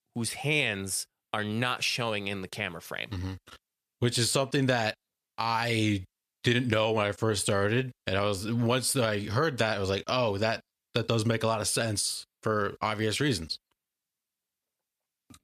whose hands are not showing in the camera frame mm-hmm. Which is something that I didn't know when I first started. And I was, once I heard that, I was like, oh, that, that does make a lot of sense for obvious reasons.